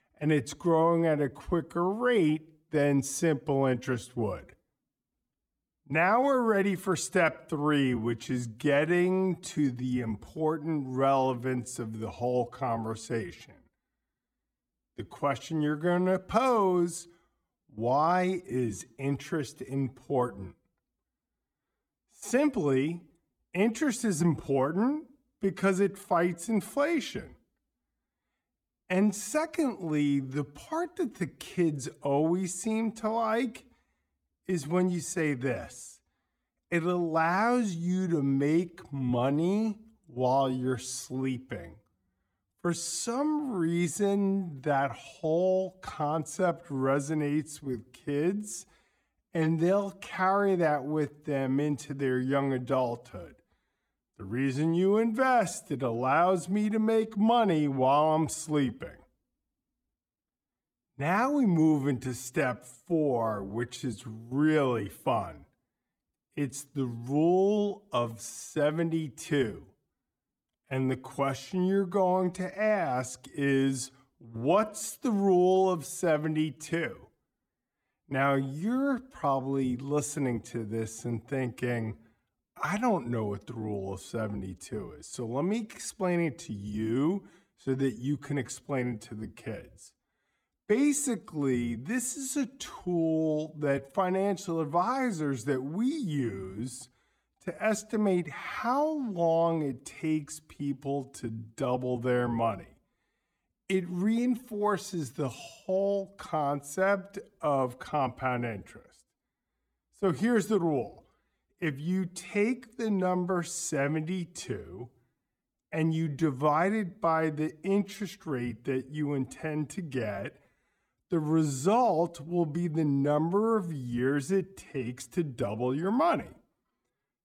and it's growing at a quicker rate than simple interest would. Now we're ready for step three, which is getting to the important relevance of the whole conversation. The question you're going to pose why is interest important? Simply, interest is important because it fights inflation. And secondly, the part that the kids always seem to like is when you say this. It allows you to make money while you're sleeping. For some reason, that whole concept resonates with kids and they'll carry that with them into their young adulthood. The reason you invest, it allows me to make money while I'm sleeping. Now we move into step four, which is really fun. It's the rule of 72. And the question you're going to ask is what's the rule of 72? Now you're probably listening to this and thinking, I don't know what the rule of 72 is. So let me explain it to you so that you can explain it to the kids. Basically, this is a tool that financial advisors that we use to estimate how long it takes people to double their money. It reinforces the whole concept of compound interest. So here's the rule. If you take the number 72 and you divide it by the interest rate that you intend to get, the result will be the number of years it takes to double your money.